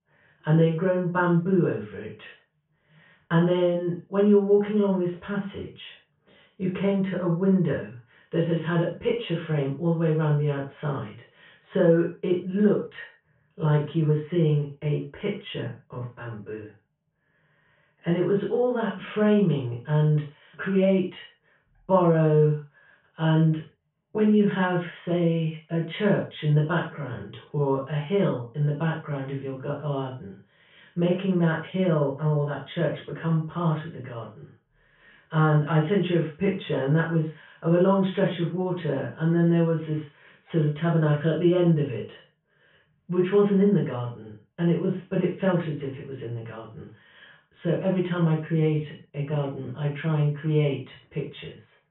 and they'd grown bamboo over it. And then when you're walking along this passage, you came to a window. That had had a picture frame all the way around the outside. So it looked like you were seeing a picture of bamboo. And it was all that framing and create, borrow. And when you have, say, a church in the background or a hill in the background of your garden, making that hill or that church become part of the garden. And I sent you a picture, and that was of a long stretch of water. And then there was this sort of tabernacle at the end of it, which wasn't in the garden. And it was, but it felt as if it was in the garden. So every time I create a garden, I try and create pictures,